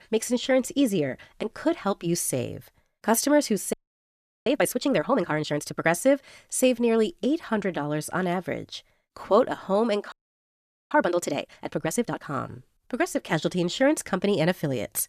makes insurance easier and could help you save. Customers who save by switching their home and car insurance to Progressive save nearly $800 on average. Quote a home and car bundle today at progressive.com progressive casualty insurance company and affiliates.